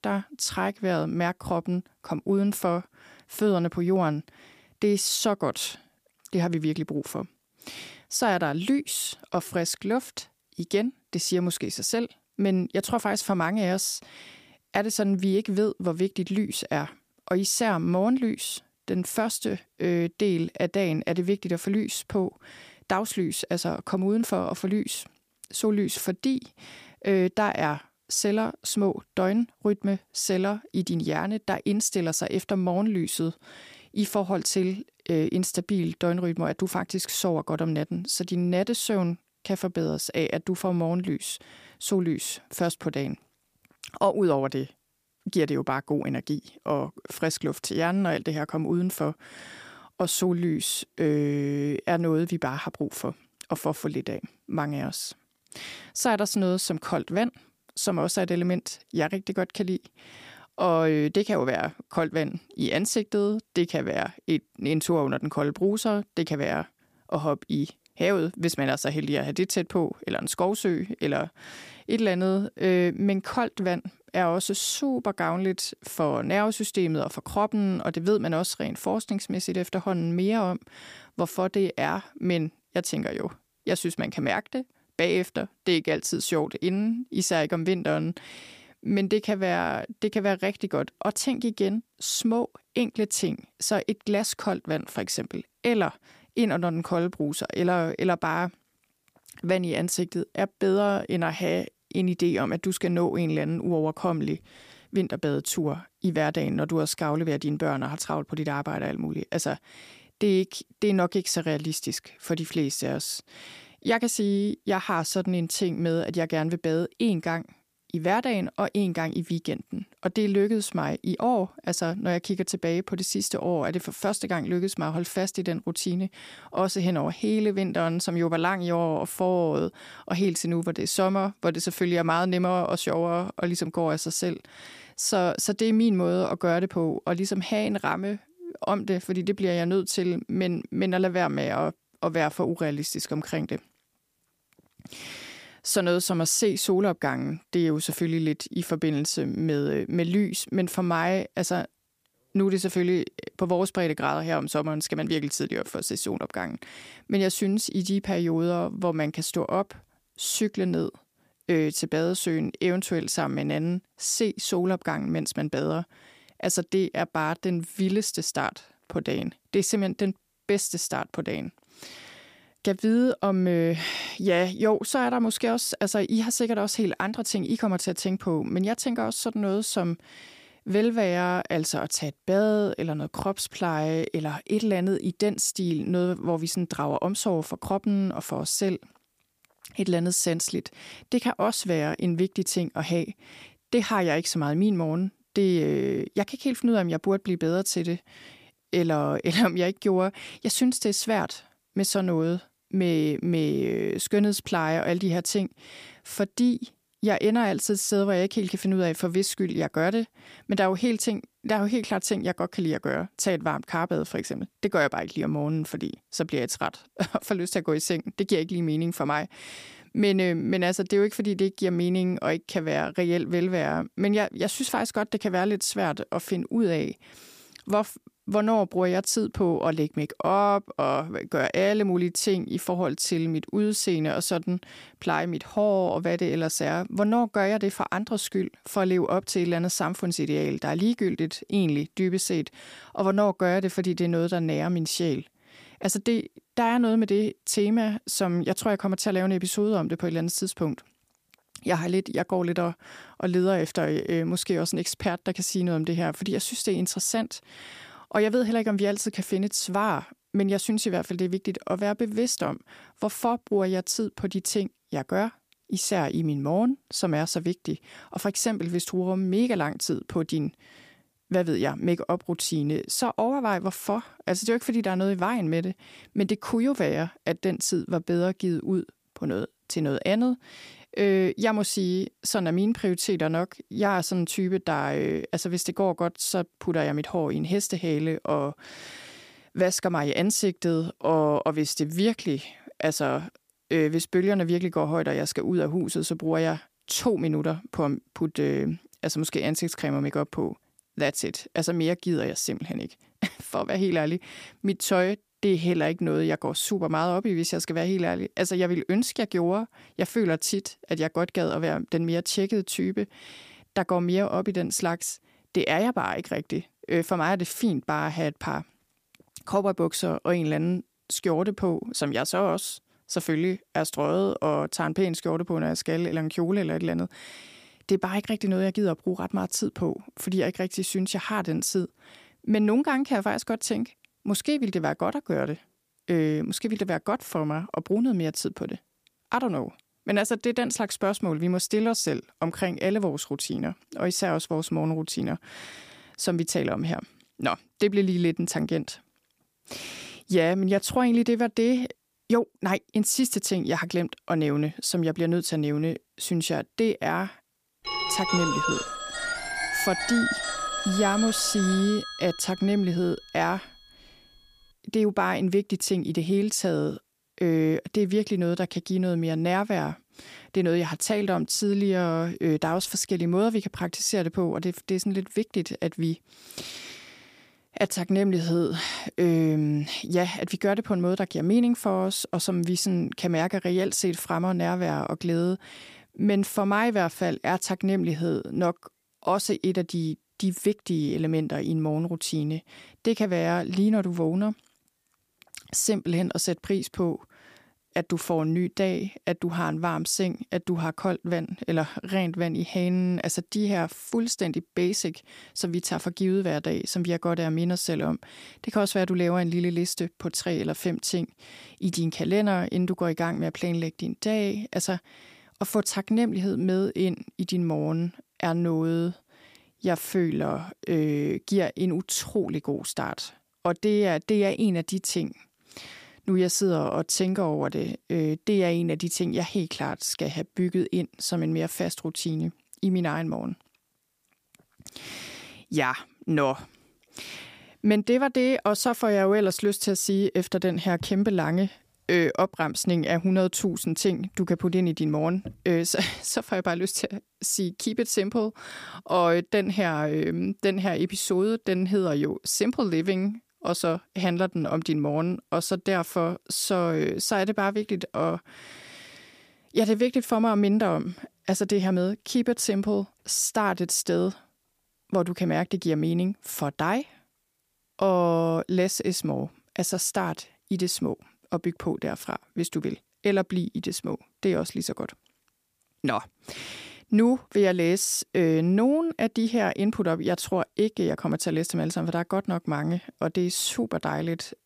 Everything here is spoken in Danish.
dig, træk vejret, mærk kroppen kom udenfor fødderne på jorden. Det er så godt. Det har vi virkelig brug for. Så er der lys og frisk luft igen. Det siger måske sig selv, men jeg tror faktisk for mange af os er det sådan at vi ikke ved, hvor vigtigt lys er. Og især morgenlys, den første del af dagen, er det vigtigt at få lys på. Dagslys, altså at komme udenfor og få lys, sollys, fordi øh, der er celler, små døgnrytme celler i din hjerne, der indstiller sig efter morgenlyset i forhold til en øh, stabil døgnrytme, at du faktisk sover godt om natten. Så din nattesøvn kan forbedres af, at du får morgenlys, sollys, først på dagen. Og udover det, giver det jo bare god energi og frisk luft til hjernen og alt det her kommer udenfor. Og sollys øh, er noget, vi bare har brug for, og for at få lidt af, mange af os. Så er der sådan noget som koldt vand som også er et element, jeg rigtig godt kan lide. Og det kan jo være koldt vand i ansigtet, det kan være et, en tur under den kolde bruser, det kan være at hoppe i havet, hvis man altså er så heldig at have det tæt på, eller en skovsø, eller et eller andet. Men koldt vand er også super gavnligt for nervesystemet og for kroppen, og det ved man også rent forskningsmæssigt efterhånden mere om, hvorfor det er. Men jeg tænker jo, jeg synes, man kan mærke det bagefter. Det er ikke altid sjovt inden, især ikke om vinteren. Men det kan, være, det kan være, rigtig godt. Og tænk igen, små, enkle ting. Så et glas koldt vand for eksempel, eller ind og når den kolde bruser, eller, eller bare vand i ansigtet, er bedre end at have en idé om, at du skal nå en eller anden uoverkommelig vinterbadetur i hverdagen, når du har skavle ved, at dine børn og har travlt på dit arbejde og alt muligt. Altså, det er, ikke, det er nok ikke så realistisk for de fleste af os. Jeg kan sige, at jeg har sådan en ting med, at jeg gerne vil bade en gang i hverdagen og en gang i weekenden. Og det lykkedes mig i år. Altså, når jeg kigger tilbage på det sidste år, er det for første gang lykkedes mig at holde fast i den rutine. Også hen over hele vinteren, som jo var lang i år og foråret, og helt til nu, hvor det er sommer, hvor det selvfølgelig er meget nemmere og sjovere og ligesom går af sig selv. Så, så det er min måde at gøre det på, og ligesom have en ramme om det, fordi det bliver jeg nødt til, men, men at lade være med at, at være for urealistisk omkring det. Så noget som at se solopgangen, det er jo selvfølgelig lidt i forbindelse med, med lys, men for mig, altså nu er det selvfølgelig på vores brede grad her om sommeren, skal man virkelig tidligere for at se solopgangen. Men jeg synes, i de perioder, hvor man kan stå op, cykle ned øh, til badesøen, eventuelt sammen med en anden, se solopgangen, mens man bader, altså det er bare den vildeste start på dagen. Det er simpelthen den bedste start på dagen. Skal vide om, øh, ja, jo, så er der måske også, altså I har sikkert også helt andre ting, I kommer til at tænke på, men jeg tænker også sådan noget som velvære, altså at tage et bad, eller noget kropspleje, eller et eller andet i den stil, noget hvor vi sådan drager omsorg for kroppen og for os selv. Et eller andet sandsligt. Det kan også være en vigtig ting at have. Det har jeg ikke så meget i min morgen. Det, øh, jeg kan ikke helt finde ud af, om jeg burde blive bedre til det, eller, eller om jeg ikke gjorde. Jeg synes, det er svært med sådan noget, med, med skønhedspleje og alle de her ting, fordi jeg ender altid et sted, hvor jeg ikke helt kan finde ud af, for hvis skyld, jeg gør det. Men der er, jo helt der er jo helt klart ting, jeg godt kan lide at gøre. Tag et varmt karbad for eksempel. Det gør jeg bare ikke lige om morgenen, fordi så bliver jeg træt og får lyst til at gå i seng. Det giver ikke lige mening for mig. Men, øh, men altså, det er jo ikke, fordi det ikke giver mening og ikke kan være reelt velvære. Men jeg, jeg synes faktisk godt, det kan være lidt svært at finde ud af, hvor, Hvornår bruger jeg tid på at lægge mig op og gøre alle mulige ting i forhold til mit udseende og sådan pleje mit hår og hvad det ellers er? Hvornår gør jeg det for andres skyld for at leve op til et eller andet samfundsideal, der er ligegyldigt egentlig dybest set? Og hvornår gør jeg det, fordi det er noget, der nærer min sjæl? Altså det, Der er noget med det tema, som jeg tror, jeg kommer til at lave en episode om det på et eller andet tidspunkt. Jeg, har lidt, jeg går lidt og, og leder efter øh, måske også en ekspert, der kan sige noget om det her, fordi jeg synes, det er interessant. Og jeg ved heller ikke om vi altid kan finde et svar, men jeg synes i hvert fald det er vigtigt at være bevidst om hvorfor bruger jeg tid på de ting jeg gør især i min morgen, som er så vigtig. Og for eksempel hvis du bruger mega lang tid på din, hvad ved jeg, mega rutine. så overvej hvorfor. Altså det er jo ikke fordi der er noget i vejen med det, men det kunne jo være, at den tid var bedre givet ud på noget til noget andet jeg må sige, sådan er mine prioriteter nok. Jeg er sådan en type, der... altså, hvis det går godt, så putter jeg mit hår i en hestehale og vasker mig i ansigtet. Og, hvis det virkelig... Altså, hvis bølgerne virkelig går højt, og jeg skal ud af huset, så bruger jeg to minutter på at putte altså måske ansigtscreme og makeup på. That's it. Altså, mere gider jeg simpelthen ikke. For at være helt ærlig. Mit tøj, det er heller ikke noget, jeg går super meget op i, hvis jeg skal være helt ærlig. Altså, jeg vil ønske, jeg gjorde. Jeg føler tit, at jeg godt gad at være den mere tjekkede type, der går mere op i den slags. Det er jeg bare ikke rigtig. For mig er det fint bare at have et par cowboybukser og en eller anden skjorte på, som jeg så også selvfølgelig er strøget og tager en pæn skjorte på, når jeg skal, eller en kjole eller et eller andet. Det er bare ikke rigtig noget, jeg gider at bruge ret meget tid på, fordi jeg ikke rigtig synes, jeg har den tid. Men nogle gange kan jeg faktisk godt tænke, Måske ville det være godt at gøre det. Øh, måske ville det være godt for mig at bruge noget mere tid på det. I don't know. Men altså, det er den slags spørgsmål, vi må stille os selv omkring alle vores rutiner. Og især også vores morgenrutiner, som vi taler om her. Nå, det bliver lige lidt en tangent. Ja, men jeg tror egentlig, det var det. Jo, nej, en sidste ting, jeg har glemt at nævne, som jeg bliver nødt til at nævne, synes jeg, det er taknemmelighed. Fordi jeg må sige, at taknemmelighed er... Det er jo bare en vigtig ting i det hele taget. Det er virkelig noget, der kan give noget mere nærvær. Det er noget, jeg har talt om tidligere. Der er også forskellige måder, vi kan praktisere det på, og det er sådan lidt vigtigt, at vi at taknemmelighed. Ja, at vi gør det på en måde, der giver mening for os, og som vi sådan kan mærke reelt set fremmer nærvær og glæde. Men for mig i hvert fald er taknemmelighed nok også et af de, de vigtige elementer i en morgenrutine. Det kan være lige når du vågner simpelthen at sætte pris på, at du får en ny dag, at du har en varm seng, at du har koldt vand eller rent vand i hanen. Altså de her fuldstændig basic, som vi tager for givet hver dag, som vi har godt af at minde os selv om. Det kan også være, at du laver en lille liste på tre eller fem ting i din kalender, inden du går i gang med at planlægge din dag. Altså at få taknemmelighed med ind i din morgen er noget, jeg føler øh, giver en utrolig god start. Og det er, det er en af de ting, nu jeg sidder og tænker over det, øh, det er en af de ting, jeg helt klart skal have bygget ind som en mere fast rutine i min egen morgen. Ja, Nå. No. Men det var det, og så får jeg jo ellers lyst til at sige, efter den her kæmpe lange øh, opremsning af 100.000 ting, du kan putte ind i din morgen, øh, så, så får jeg bare lyst til at sige, Keep It Simple. Og den her, øh, den her episode, den hedder jo Simple Living og så handler den om din morgen. Og så derfor, så, så, er det bare vigtigt at... Ja, det er vigtigt for mig at minde om. Altså det her med, keep it simple, start et sted, hvor du kan mærke, det giver mening for dig. Og less is more. Altså start i det små, og byg på derfra, hvis du vil. Eller bliv i det små. Det er også lige så godt. Nå. Nu vil jeg læse øh, nogle af de her input op, jeg tror ikke, jeg kommer til at læse dem alle sammen, for der er godt nok mange, og det er super dejligt,